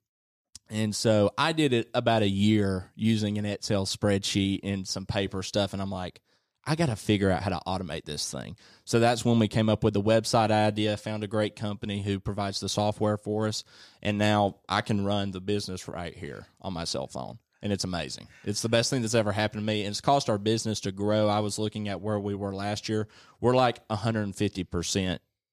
and so I did it about a year using an Excel spreadsheet and some paper stuff. And I'm like, I got to figure out how to automate this thing. So that's when we came up with the website idea, found a great company who provides the software for us. And now I can run the business right here on my cell phone. And it's amazing. It's the best thing that's ever happened to me. And it's cost our business to grow. I was looking at where we were last year. We're like